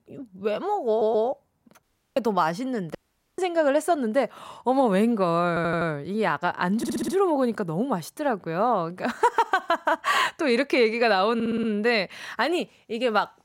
왜 먹어? 온게더 맛있는데? 생각을 했었는데, 어머, 웬걸. 이게 아가 안주로 먹으니까 너무 맛있더라고요. 또 이렇게 얘기가 나오는데, 아니, 이게 막,